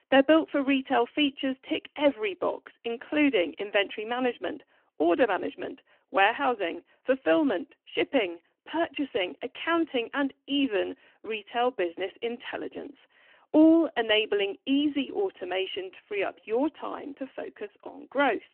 They're built for retail features tick every box including inventory management order management warehousing fulfillment shipping purchasing accounting and even retail business intelligence all enabling easy automation to free up your time to focus on growth